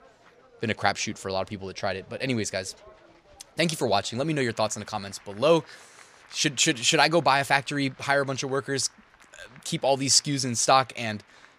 been a crapshoot for a lot of people that tried it. But anyways, guys, thank you for watching. Let me know your thoughts in the comments below. Should should should I go buy a factory, hire a bunch of workers, keep all these SKUs in stock, and